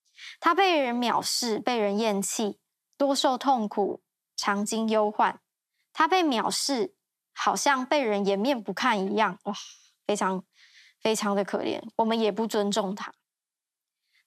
他被人藐视，被人厌弃，多受痛苦，常经忧患。他被藐视，好像被人颜面不看一样，哇、哦，非常非常的可怜。我们也不尊重他